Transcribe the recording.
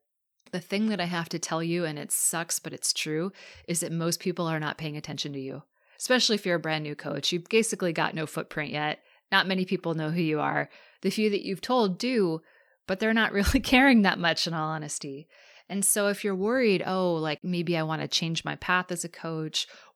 The thing that I have to tell you, and it sucks, but it's true, is that most people are not paying attention to you, especially if you're a brand new coach. You've basically got no footprint yet. Not many people know who you are. The few that you've told do, but they're not really caring that much, in all honesty. And so, if you're worried, oh, like maybe I want to change my path as a coach,